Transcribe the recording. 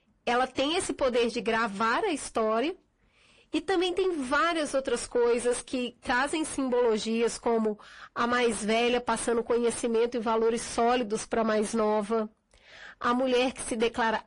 ela tem esse poder de gravar a história. E também tem várias outras coisas que trazem simbologias, como a mais velha passando conhecimento e valores sólidos para a mais nova. A mulher que se declara